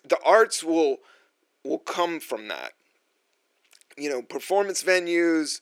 the arts will will come from that. You know, performance venues,